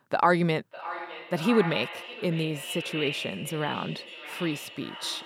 the argument that he would make in these situations around free speech.